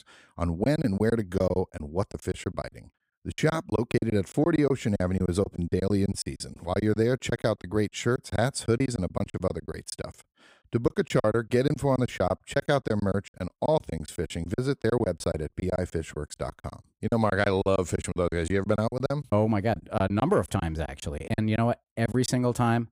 on when and where to go and what the fish are biting. The shop, located at 40 Ocean Avenue, is open daily in season. While you're there, check out the great shirts, hats, hoodies, and a bunch of other great stuff. To book a charter, get info on the shop, check out their merch, and all things fishing, visit their website at bifishworks.com. You know, Mark, I love fishing with those guys. You ever been out with them? Oh, my God. A number of times, actually. And you know what? Every single time.